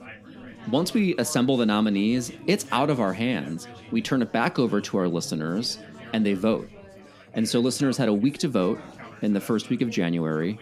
once we assemble the nominees, it's out of our hands. We turn it back over to our listeners and they vote. And so listeners had a week to vote in the first week of January